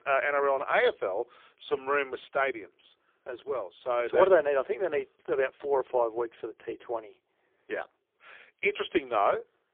uh, NRL and AFL some room with stadiums as well. So, so that, what do they need? I think they need about four or five weeks for the T20. Yeah. Interesting, though,